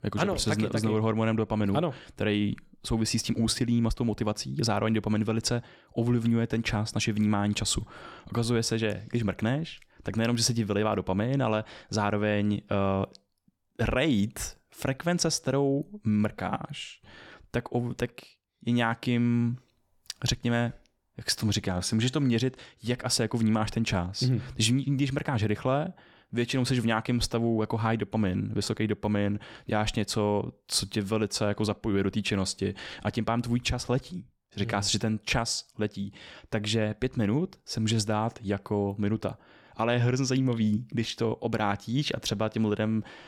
Jako, s taky. Taky. hormonem dopaminu, ano. který souvisí s tím úsilím a s tou motivací. Zároveň dopamin velice ovlivňuje ten čas, naše vnímání času. Okazuje se, že když mrkneš, tak nejenom, že se ti vylivá dopamin, ale zároveň uh, rate, frekvence, s kterou mrkáš, tak, ov, tak je nějakým řekněme, jak jsem tomu říká, si můžeš to měřit, jak asi jako vnímáš ten čas. Mm. Když, když, mrkáš rychle, většinou jsi v nějakém stavu jako high dopamin, vysoký dopamin, děláš něco, co tě velice jako zapojuje do té činnosti a tím pádem tvůj čas letí. Říkáš, mm. že ten čas letí. Takže pět minut se může zdát jako minuta. Ale je hrozně zajímavý, když to obrátíš a třeba těm lidem,